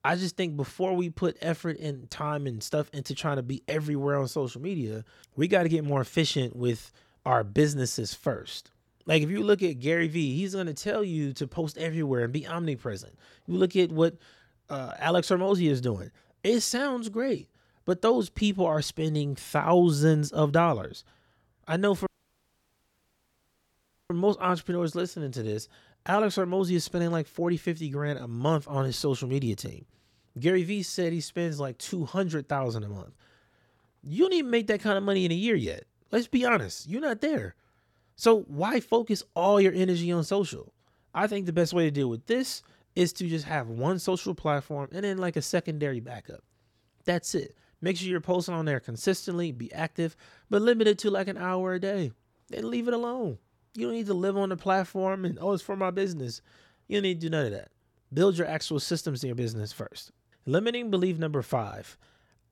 I just think before we put effort and time and stuff into trying to be everywhere on social media, we got to get more efficient with our businesses first. Like, if you look at Gary Vee, he's gonna tell you to post everywhere and be omnipresent. You look at what uh, Alex Hermosi is doing. It sounds great, but those people are spending thousands of dollars. I know for most entrepreneurs listening to this, Alex Hermosi is spending like 40, 50 grand a month on his social media team. Gary Vee said he spends like 200,000 a month. You don't even make that kind of money in a year yet. Let's be honest, you're not there. So, why focus all your energy on social? I think the best way to deal with this is to just have one social platform and then like a secondary backup. That's it. Make sure you're posting on there consistently, be active, but limit it to like an hour a day and leave it alone. You don't need to live on the platform and, oh, it's for my business. You don't need to do none of that. Build your actual systems in your business first. Limiting belief number